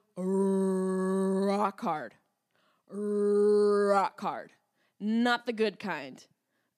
rock hard. Rock hard. Not the good kind.